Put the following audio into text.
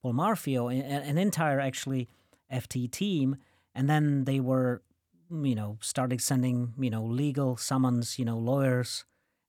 marfio an entire actually ft team and then they were you know started sending you know legal summons you know lawyers